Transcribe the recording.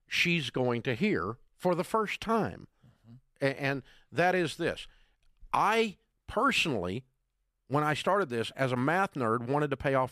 she's going to hear for the first time mm-hmm. and, and that is this i personally when i started this as a math nerd wanted to pay